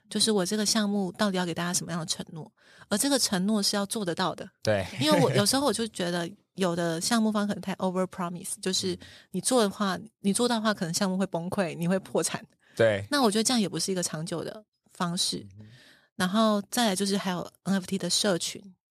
，就是我这个项目到底要给大家什么样的承诺？而这个承诺是要做得到的。对，因为我有时候我就觉得有的项目方可能太 over promise，就是你做的话，你做到的话，可能项目会崩溃，你会破产。对，那我觉得这样也不是一个长久的方式、嗯。然后再来就是还有 NFT 的社群